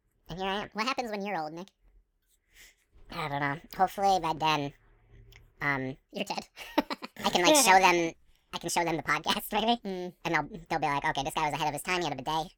And here I am. What happens when you're old, Nick? I don't know. Hopefully by then. Um. You're Ted. I can like show them. I can show them the podcast, maybe, mm. and they'll they'll be like, okay, this guy was ahead of his time. He had a bidet,